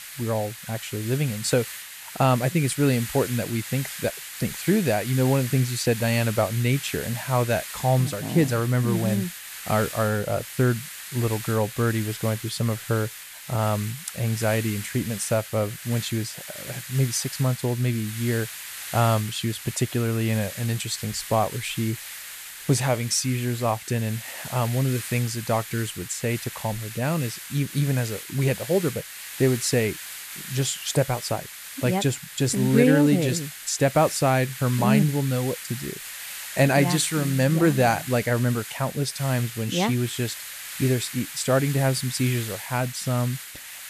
we're all actually living in so um I think it's really important that we think that think through that. you know one of the things you said, Diane about nature and how that calms okay. our kids. I remember mm-hmm. when our our uh, third little girl birdie was going through some of her um anxiety and treatment stuff of when she was maybe six months old, maybe a year um, she was particularly in a, an interesting spot where she was having seizures often and um, one of the things that doctors would say to calm her down is e- even as a we had to hold her but they would say just step outside like yep. just just really? literally just step outside her mind mm. will know what to do and yeah. i just remember yeah. that like i remember countless times when yeah. she was just either starting to have some seizures or had some